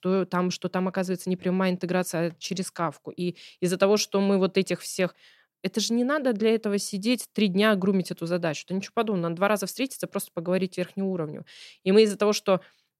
там что там оказывается непрямая интеграция через кавку и из-за того что мы вот этих всех это же не надо для этого сидеть три дня грумить эту задачу это ничего подобного. Надо два раза встретиться просто поговорить верхнюю уровню и мы из-за того что